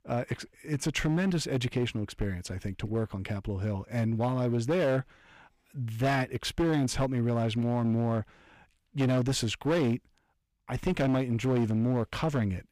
ex- it's a tremendous educational experience. I think to work on Capitol Hill, and while I was there, that experience helped me realize more and more, you know, this is great. I think I might enjoy even more covering it